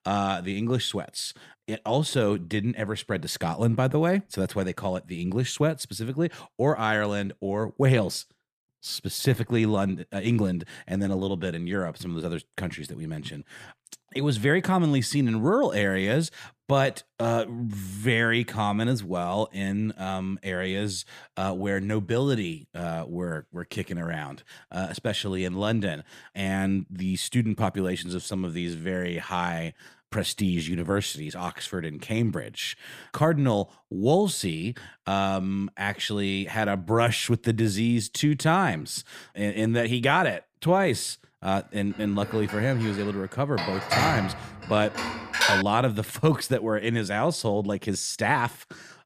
the English sweats. It also didn't ever spread to Scotland by the way. so that's why they call it the English sweat specifically, or Ireland or Wales. Specifically, London, uh, England, and then a little bit in Europe. Some of those other countries that we mentioned, it was very commonly seen in rural areas, but uh, very common as well in um, areas uh, where nobility uh, were were kicking around, uh, especially in London and the student populations of some of these very high. Prestige universities, Oxford and Cambridge. Cardinal Wolsey um, actually had a brush with the disease two times, in that he got it twice, uh, and and luckily for him, he was able to recover both times. But a lot of the folks that were in his household, like his staff,